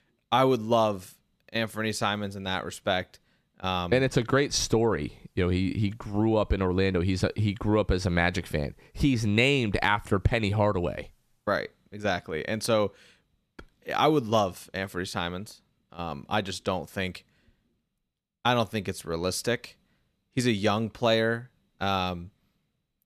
I would love Anthony Simons in that respect. Um, and it's a great story. You know, he he grew up in Orlando. He's a, he grew up as a Magic fan. He's named after Penny Hardaway. Right. Exactly. And so. I would love Anthony Simons. Um, I just don't think. I don't think it's realistic. He's a young player, um,